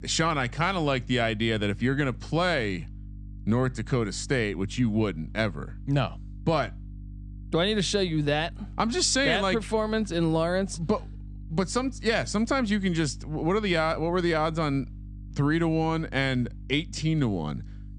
Sean, I kind of like the idea that if you're gonna play North Dakota State, which you wouldn't ever. No. But Do I need to show you that I'm just saying like, performance in Lawrence? But but some, yeah, sometimes you can just. What are the odds? Uh, what were the odds on three to one and 18 to one?